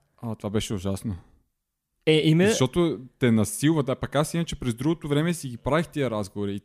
А, това беше ужасно. Е, име... Защото те насилват, а да, пък аз имам, че през другото време си ги правих тия разговори. И